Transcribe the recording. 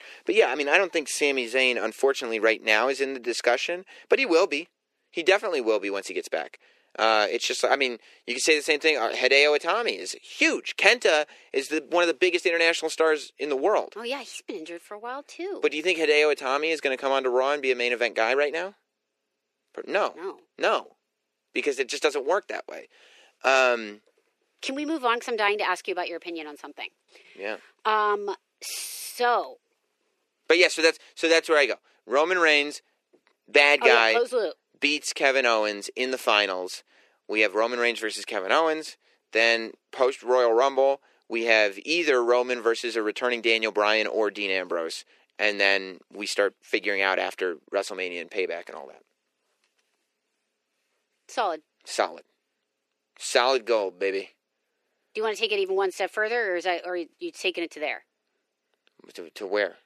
But yeah, I mean, I don't think Sami Zayn, unfortunately, right now, is in the discussion. But he will be. He definitely will be once he gets back. Uh, it's just—I mean—you can say the same thing. Hideo Itami is huge. Kenta is the one of the biggest international stars in the world. Oh yeah, he's been injured for a while too. But do you think Hideo Itami is going to come on to Raw and be a main event guy right now? No, no, No. because it just doesn't work that way. Um, can we move on? Because I'm dying to ask you about your opinion on something. Yeah. Um. So. But yeah, so that's so that's where I go. Roman Reigns, bad oh, guy. Yeah, close, beats Kevin Owens in the finals. We have Roman Reigns versus Kevin Owens. Then post Royal Rumble, we have either Roman versus a returning Daniel Bryan or Dean Ambrose. And then we start figuring out after WrestleMania and payback and all that. Solid. Solid. Solid gold, baby. Do you want to take it even one step further or is I or are you taking it to there? To, to where?